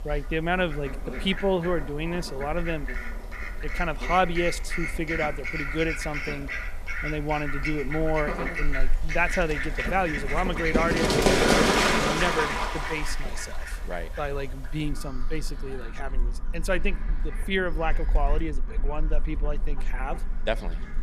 Right. The amount of like the people who are doing this, a lot of them, they're kind of hobbyists who figured out they're pretty good at something and they wanted to do it more. And, and like that's how they get the values of, like, well, I'm a great artist and, and I would never debase myself. Right. By like being some basically like having these. And so I think the fear of lack of quality is a big one that people I think have. Definitely.